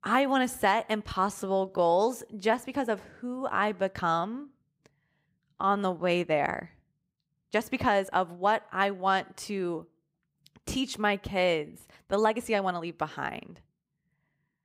I want to set impossible goals just because of who I become on the way there. Just because of what I want to teach my kids, the legacy I want to leave behind.